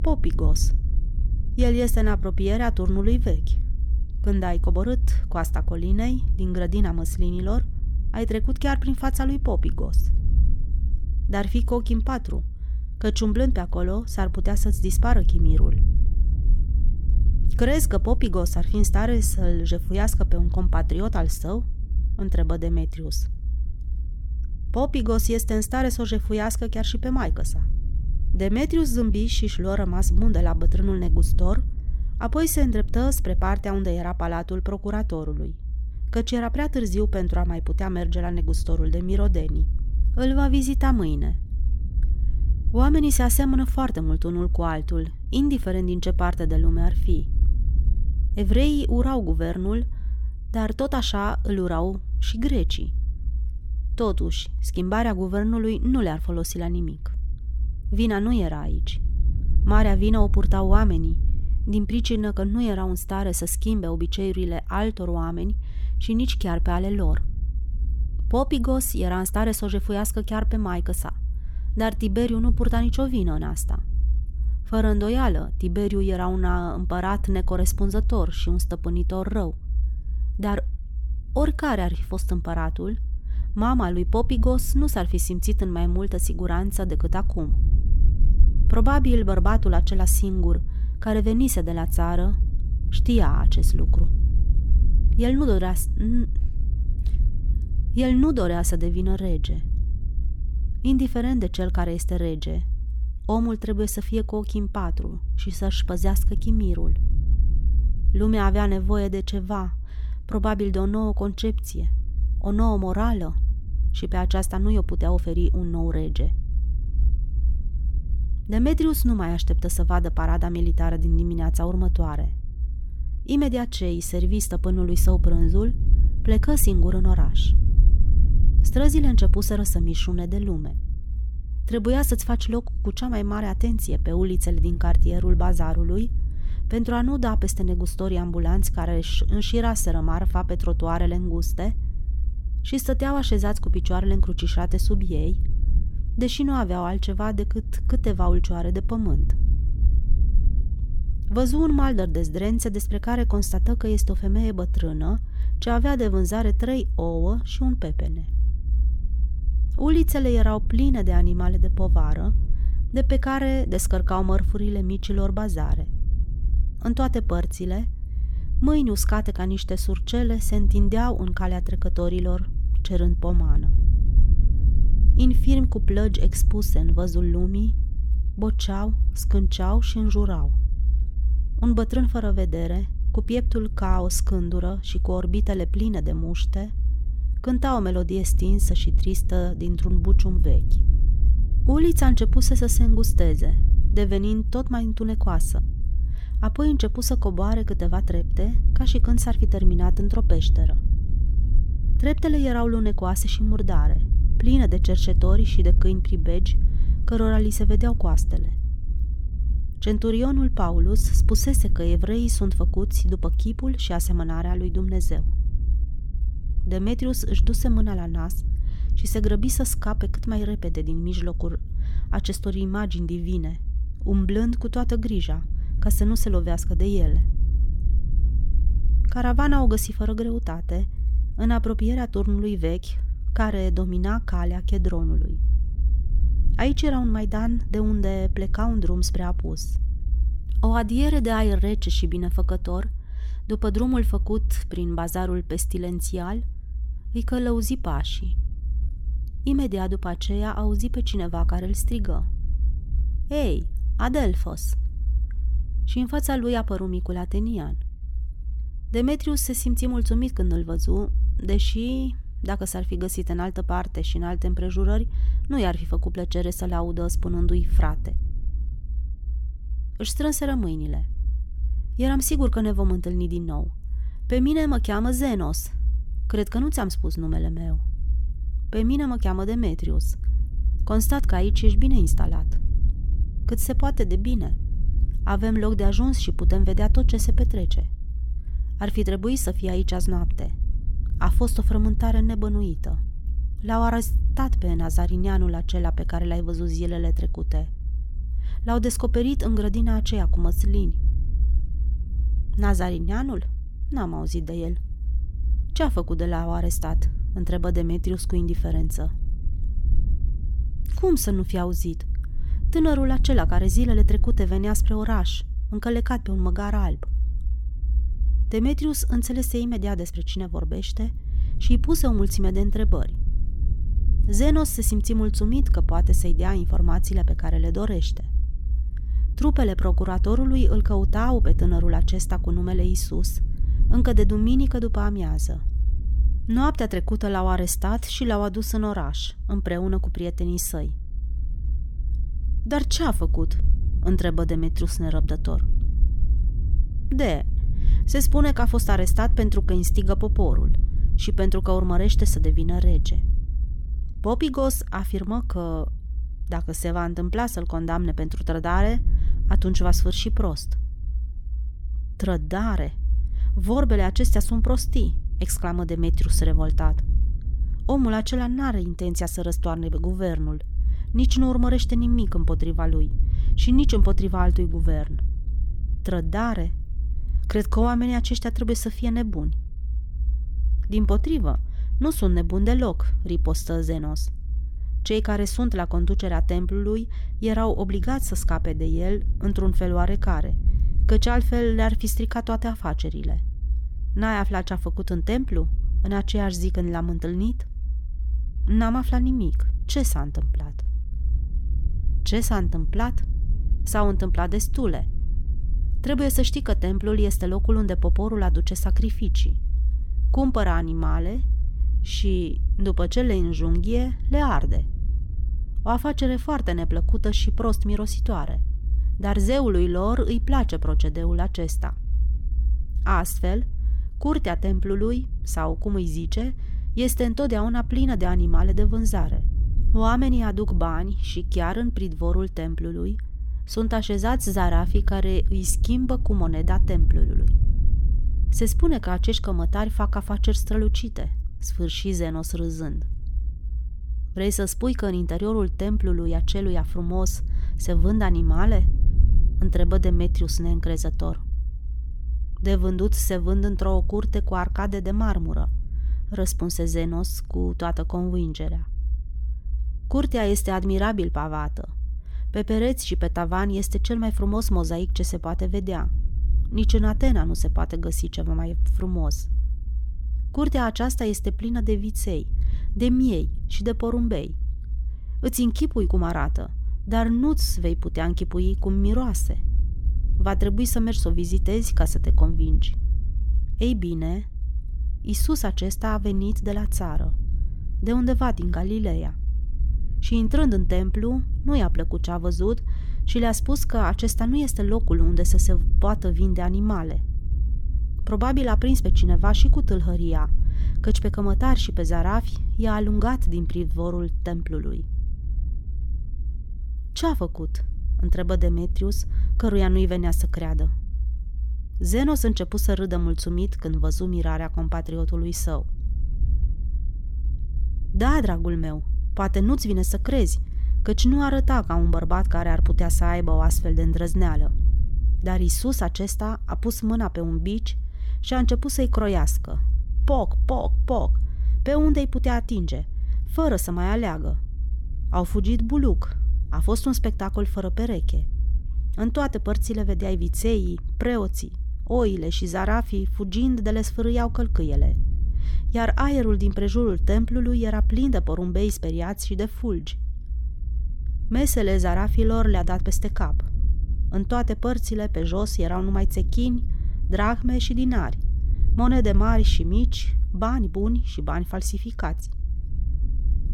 Popigos. El este în apropierea turnului vechi. Când ai coborât cu asta colinei, din grădina măslinilor, ai trecut chiar prin fața lui Popigos. Dar fi cu ochii patru, că ciumblând pe acolo, s-ar putea să-ți dispară chimirul. Crezi că Popigos ar fi în stare să-l jefuiască pe un compatriot al său? întrebă Demetrius. Popigos este în stare să o jefuiască chiar și pe maică sa. Demetrius zâmbi și l lua rămas bun de la bătrânul negustor, apoi se îndreptă spre partea unde era palatul procuratorului, căci era prea târziu pentru a mai putea merge la negustorul de mirodenii. Îl va vizita mâine. Oamenii se asemănă foarte mult unul cu altul, indiferent din ce parte de lume ar fi. Evreii urau guvernul, dar tot așa îl urau și grecii. Totuși, schimbarea guvernului nu le-ar folosi la nimic. Vina nu era aici. Marea vină o purtau oamenii, din pricină că nu era în stare să schimbe obiceiurile altor oameni și nici chiar pe ale lor. Popigos era în stare să o jefuiască chiar pe maică sa, dar Tiberiu nu purta nicio vină în asta. Fără îndoială, Tiberiu era un împărat necorespunzător și un stăpânitor rău, dar oricare ar fi fost împăratul, mama lui Popigos nu s-ar fi simțit în mai multă siguranță decât acum. Probabil bărbatul acela singur, care venise de la țară, știa acest lucru. El nu dorea să, El nu dorea să devină rege. Indiferent de cel care este rege, omul trebuie să fie cu ochii în patru și să-și păzească chimirul. Lumea avea nevoie de ceva, probabil de o nouă concepție, o nouă morală, și pe aceasta nu i-o putea oferi un nou rege. Demetrius nu mai așteptă să vadă parada militară din dimineața următoare. Imediat ce îi servi stăpânului său prânzul, plecă singur în oraș. Străzile începuseră să mișune de lume. Trebuia să-ți faci loc cu cea mai mare atenție pe ulițele din cartierul bazarului, pentru a nu da peste negustorii ambulanți care își înșiraseră marfa pe trotuarele înguste, și stăteau așezați cu picioarele încrucișate sub ei, deși nu aveau altceva decât câteva ulcioare de pământ. Văzu un malder de zdrențe despre care constată că este o femeie bătrână ce avea de vânzare trei ouă și un pepene. Ulițele erau pline de animale de povară, de pe care descărcau mărfurile micilor bazare. În toate părțile, mâini uscate ca niște surcele se întindeau în calea trecătorilor cerând pomană. Infirm cu plăgi expuse în văzul lumii, boceau, scânceau și înjurau. Un bătrân fără vedere, cu pieptul ca o scândură și cu orbitele pline de muște, cânta o melodie stinsă și tristă dintr-un bucium vechi. Ulița începuse să se îngusteze, devenind tot mai întunecoasă. Apoi începu să coboare câteva trepte, ca și când s-ar fi terminat într-o peșteră. Treptele erau lunecoase și murdare, pline de cercetori și de câini pribegi, cărora li se vedeau coastele. Centurionul Paulus spusese că evreii sunt făcuți după chipul și asemănarea lui Dumnezeu. Demetrius își duse mâna la nas și se grăbi să scape cât mai repede din mijlocul acestor imagini divine, umblând cu toată grija ca să nu se lovească de ele. Caravana o găsi fără greutate în apropierea turnului vechi, care domina calea Chedronului. Aici era un maidan de unde pleca un drum spre apus. O adiere de aer rece și binefăcător, după drumul făcut prin bazarul pestilențial, îi călăuzi pașii. Imediat după aceea auzi pe cineva care îl strigă. Ei, Adelfos!" Și în fața lui apăru micul Atenian. Demetrius se simți mulțumit când îl văzu, Deși, dacă s-ar fi găsit în altă parte și în alte împrejurări, nu i-ar fi făcut plăcere să le audă spunându-i frate. Își strânse rămâinile. Eram sigur că ne vom întâlni din nou. Pe mine mă cheamă Zenos. Cred că nu ți-am spus numele meu. Pe mine mă cheamă Demetrius. Constat că aici ești bine instalat. Cât se poate de bine. Avem loc de ajuns și putem vedea tot ce se petrece. Ar fi trebuit să fie aici azi noapte. A fost o frământare nebănuită. L-au arestat pe nazarinianul acela pe care l-ai văzut zilele trecute. L-au descoperit în grădina aceea cu măslini. Nazarinianul? N-am auzit de el. Ce a făcut de la au arestat? Întrebă Demetrius cu indiferență. Cum să nu fi auzit? Tânărul acela care zilele trecute venea spre oraș, încălecat pe un măgar alb. Demetrius înțelese imediat despre cine vorbește și îi puse o mulțime de întrebări. Zenos se simți mulțumit că poate să-i dea informațiile pe care le dorește. Trupele procuratorului îl căutau pe tânărul acesta cu numele Isus, încă de duminică după amiază. Noaptea trecută l-au arestat și l-au adus în oraș, împreună cu prietenii săi. Dar ce a făcut? întrebă Demetrius nerăbdător. De, se spune că a fost arestat pentru că instigă poporul și pentru că urmărește să devină rege. Popigos afirmă că, dacă se va întâmpla să-l condamne pentru trădare, atunci va sfârși prost. Trădare! Vorbele acestea sunt prostii, exclamă Demetrius revoltat. Omul acela nu are intenția să răstoarne pe guvernul, nici nu urmărește nimic împotriva lui și nici împotriva altui guvern. Trădare! Cred că oamenii aceștia trebuie să fie nebuni. Din potrivă, nu sunt nebuni deloc, ripostă Zenos. Cei care sunt la conducerea templului erau obligați să scape de el într-un fel oarecare, căci altfel le-ar fi stricat toate afacerile. N-ai aflat ce-a făcut în templu? În aceeași zi când l-am întâlnit? N-am aflat nimic. Ce s-a întâmplat? Ce s-a întâmplat? S-au întâmplat destule, Trebuie să știi că templul este locul unde poporul aduce sacrificii. Cumpără animale și, după ce le înjunghie, le arde. O afacere foarte neplăcută și prost mirositoare, dar zeului lor îi place procedeul acesta. Astfel, curtea templului, sau cum îi zice, este întotdeauna plină de animale de vânzare. Oamenii aduc bani, și chiar în pridvorul templului sunt așezați zarafii care îi schimbă cu moneda templului. Se spune că acești cămătari fac afaceri strălucite, sfârși Zenos râzând. Vrei să spui că în interiorul templului acelui frumos se vând animale? Întrebă Demetrius neîncrezător. De vândut se vând într-o curte cu arcade de marmură, răspunse Zenos cu toată convingerea. Curtea este admirabil pavată, pe pereți și pe tavan este cel mai frumos mozaic ce se poate vedea. Nici în Atena nu se poate găsi ceva mai frumos. Curtea aceasta este plină de viței, de miei și de porumbei. Îți închipui cum arată, dar nu-ți vei putea închipui cum miroase. Va trebui să mergi să o vizitezi ca să te convingi. Ei bine, Isus acesta a venit de la țară, de undeva din Galileea. Și intrând în templu, nu i-a plăcut ce a văzut și le-a spus că acesta nu este locul unde să se poată vinde animale. Probabil a prins pe cineva și cu tâlhăria, căci pe cămătari și pe zarafi i-a alungat din privorul templului. Ce a făcut? întrebă Demetrius, căruia nu-i venea să creadă. Zenos început să râdă mulțumit când văzu mirarea compatriotului său. Da, dragul meu, poate nu-ți vine să crezi, căci nu arăta ca un bărbat care ar putea să aibă o astfel de îndrăzneală. Dar Isus acesta a pus mâna pe un bici și a început să-i croiască. Poc, poc, poc! Pe unde îi putea atinge? Fără să mai aleagă. Au fugit buluc. A fost un spectacol fără pereche. În toate părțile vedeai vițeii, preoții, oile și zarafii fugind de le sfârâiau călcâiele. Iar aerul din prejurul templului era plin de porumbei speriați și de fulgi. Mesele zarafilor le-a dat peste cap. În toate părțile, pe jos, erau numai țechini, drahme și dinari, monede mari și mici, bani buni și bani falsificați.